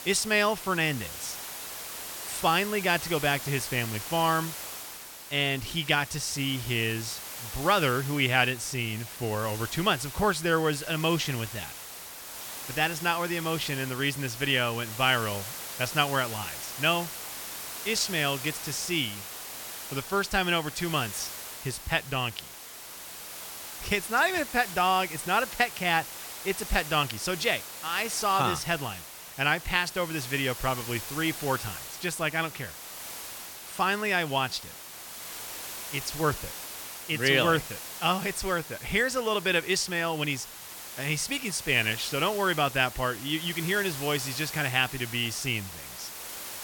Ismael Fernandez finally got to go back to his family farm and he got to see his. Brother who he hadn't seen for over two months. Of course, there was an emotion with that. But that is not where the emotion and the reason this video went viral. that's not where it lies. No. Ishmael gets to see, for the first time in over two months, his pet donkey. It's not even a pet dog. It's not a pet cat. It's a pet donkey. So Jay, I saw huh. this headline, and I passed over this video probably three, four times, just like I don't care. Finally, I watched it. It's worth it. It's really? worth it. Oh, it's worth it. Here's a little bit of Ismail when he's, and he's speaking Spanish, so don't worry about that part. You you can hear in his voice he's just kind of happy to be seeing things.